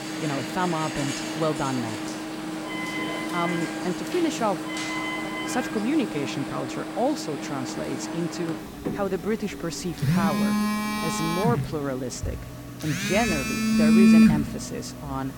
you know, a thumb up and well done, mate. Um, and to finish off, such communication culture also translates into how the British perceive power as more pluralistic. And generally, there is an emphasis on